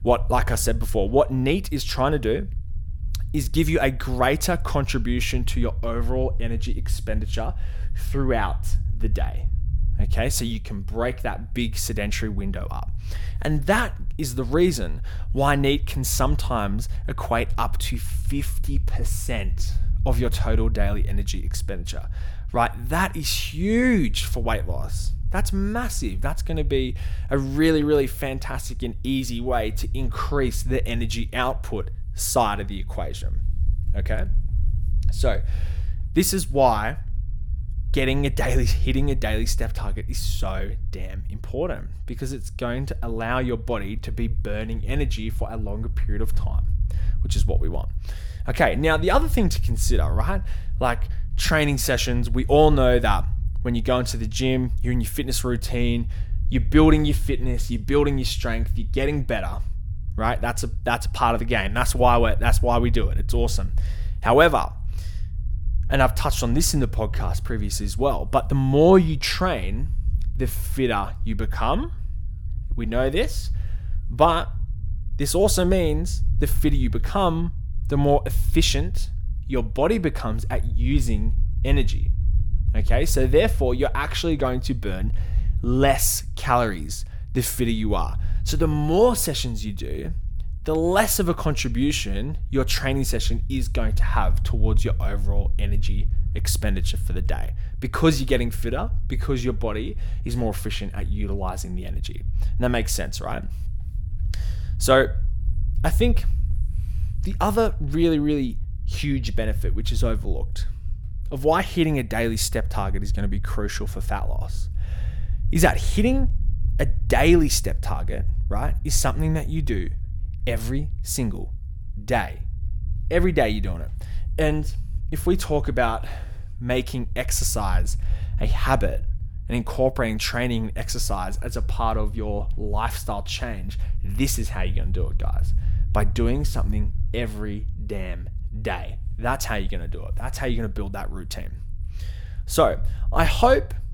what like i said before what neat is trying to do is give you a greater contribution to your overall energy expenditure throughout the day okay so you can break that big sedentary window up and that is the reason why neat can sometimes equate up to 50% of your total daily energy expenditure right that is huge for weight loss that's massive that's going to be a really really fantastic and easy way to increase the energy output Side of the equation. Okay. So, this is why getting a daily, hitting a daily step target is so damn important because it's going to allow your body to be burning energy for a longer period of time, which is what we want. Okay. Now, the other thing to consider, right? Like training sessions, we all know that when you go into the gym, you're in your fitness routine, you're building your fitness, you're building your strength, you're getting better. Right, that's a that's a part of the game. That's why we that's why we do it. It's awesome. However, and I've touched on this in the podcast previously as well. But the more you train, the fitter you become. We know this, but this also means the fitter you become, the more efficient your body becomes at using energy. Okay, so therefore, you're actually going to burn less calories. The fitter you are. So, the more sessions you do, the less of a contribution your training session is going to have towards your overall energy expenditure for the day because you're getting fitter, because your body is more efficient at utilizing the energy. And that makes sense, right? So, I think the other really, really huge benefit, which is overlooked, of why hitting a daily step target is going to be crucial for fat loss is that hitting a daily step target, right? Is something that you do every single day. Every day you're doing it. And if we talk about making exercise a habit and incorporating training exercise as a part of your lifestyle change, this is how you're going to do it, guys. By doing something every damn day. That's how you're going to do it. That's how you're going to build that routine. So, I hope